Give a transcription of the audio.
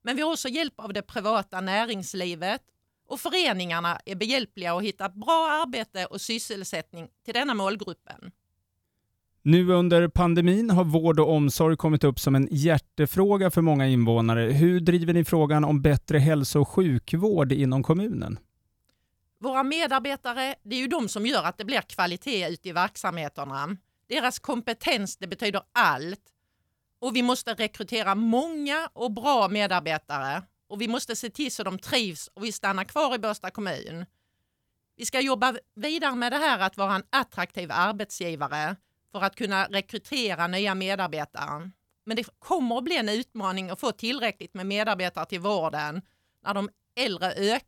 Men vi har också hjälp av det privata näringslivet och föreningarna är behjälpliga att hitta bra arbete och sysselsättning till denna målgrupp. Nu under pandemin har vård och omsorg kommit upp som en hjärtefråga för många invånare. Hur driver ni frågan om bättre hälso och sjukvård inom kommunen? Våra medarbetare, det är ju de som gör att det blir kvalitet ute i verksamheterna. Deras kompetens det betyder allt och vi måste rekrytera många och bra medarbetare. Och Vi måste se till så de trivs och vi stannar kvar i Börsta kommun. Vi ska jobba vidare med det här att vara en attraktiv arbetsgivare för att kunna rekrytera nya medarbetare. Men det kommer att bli en utmaning att få tillräckligt med medarbetare till vården när de äldre